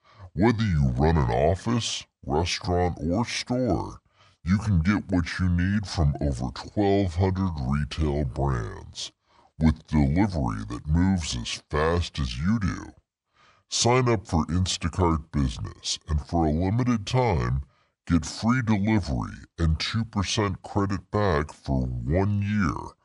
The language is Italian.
Whether you run an office, restaurant, or store, you can get what you need from over 1,200 retail brands with delivery that moves as fast as you do. Sign up for Instacart Business and for a limited time, Get free delivery and 2% credit back for 1 year